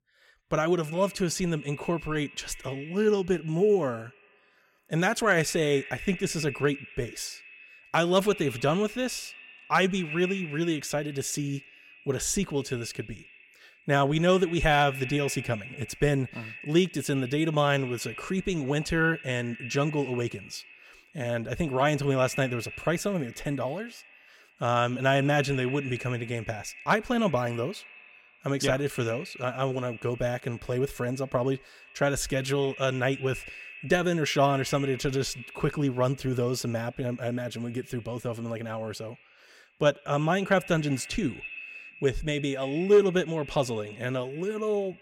But I would have loved to have seen them incorporate just a little bit more, and that's where I say I think this is a great base. I love what they've done with this. I'd be really, really excited to see what a sequel to this could be. Now we know that we have the DLC coming. It's been mm-hmm. leaked. It's in the data mine with a creeping winter and jungle awakens. And I think Ryan told me last night there was a price on them, it, ten dollars. Um, and I imagine they wouldn't be coming to Game Pass. I plan on buying those. I'm excited yeah. for those. I, I want to go back and play with friends. I'll probably try to schedule a night with Devin or Sean or somebody to just quickly run through those and map and I, I imagine we get through both of them in like an hour or so. But uh, Minecraft Dungeons 2, with maybe a little bit more puzzling and a little